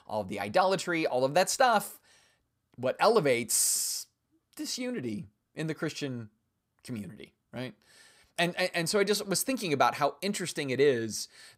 of the idolatry, all of that stuff, what elevates disunity in the Christian community, right? And, and so I just was thinking about how interesting it is